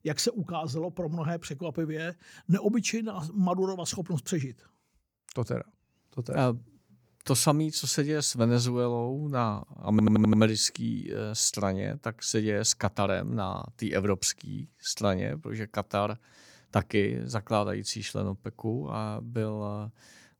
jak se ukázalo pro mnohé překvapivě, neobyčejná Madurova schopnost přežít. To teda. To, teda. to samé, co se děje s Venezuelou na americké straně, tak se děje s Katarem na té evropské straně, protože Katar taky zakládající člen OPECu a byl,